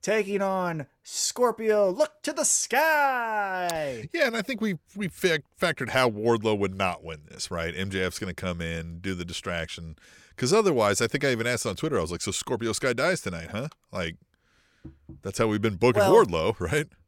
Taking on Scorpio. Look to the sky. Yeah, and I think we we factored how Wardlow would not win this, right? MJF's gonna come in, do the distraction. Because otherwise, I think I even asked on Twitter. I was like, "So Scorpio Sky dies tonight, huh?" Like, that's how we've been booking well, Wardlow, right?